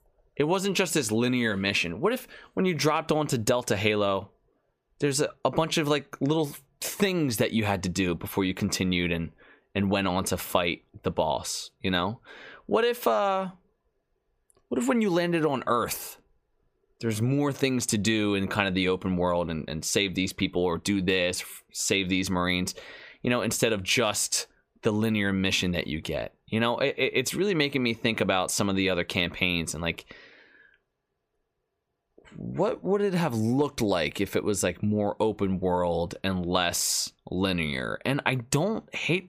it wasn't just this linear mission? What if when you dropped onto Delta Halo? There's a bunch of like little things that you had to do before you continued and and went on to fight the boss. You know, what if uh, what if when you landed on Earth, there's more things to do in kind of the open world and and save these people or do this, save these Marines, you know, instead of just the linear mission that you get. You know, it, it's really making me think about some of the other campaigns and like. What would it have looked like if it was like more open world and less linear? And I don't hate